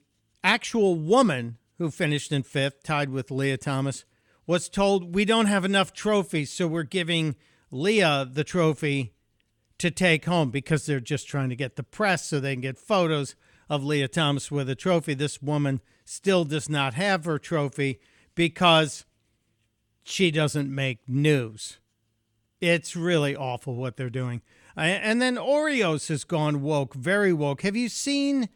actual woman who finished in fifth, tied with Leah Thomas, was told, We don't have enough trophies, so we're giving Leah the trophy. To take home because they're just trying to get the press so they can get photos of Leah Thomas with a trophy. This woman still does not have her trophy because she doesn't make news. It's really awful what they're doing. And then Oreos has gone woke, very woke. Have you seen